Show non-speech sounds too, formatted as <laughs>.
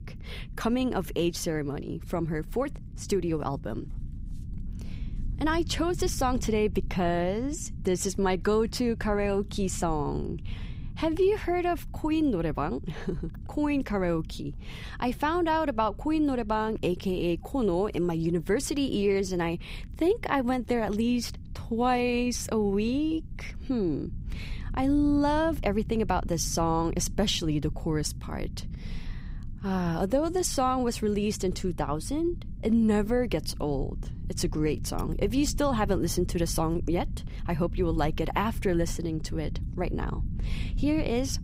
Coming of Age Ceremony, from her fourth studio album. And I chose this song today because this is my go to karaoke song. Have you heard of COIN Norebang? COIN <laughs> Karaoke. I found out about COIN Norebang, aka Kono, in my university years, and I think I went there at least twice a week. Hmm. I love everything about this song, especially the chorus part. Uh, although this song was released in 2000, it never gets old. It's a great song. If you still haven't listened to the song yet, I hope you will like it after listening to it right now. Here is